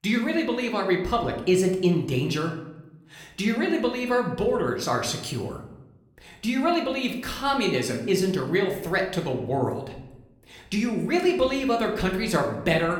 do you really believe our republic isn't in danger do you really believe our borders are secure. Do you really believe communism isn't a real threat to the world? Do you really believe other countries are better